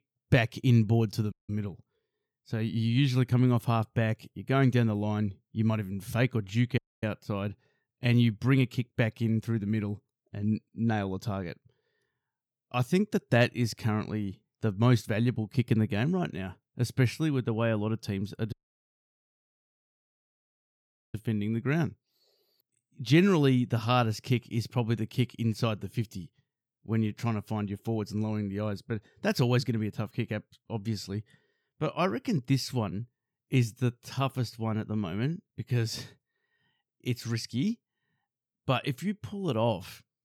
back inboard to the middle. So you're usually coming off half back, you're going down the line, you might even fake or duke outside. And you bring a kick back in through the middle and nail the target. I think that that is currently the most valuable kick in the game right now, especially with the way a lot of teams are defending the ground. Generally, the hardest kick is probably the kick inside the fifty, when you're trying to find your forwards and lowering the eyes. But that's always going to be a tough kick up, obviously. But I reckon this one is the toughest one at the moment because it's risky. But if you pull it off.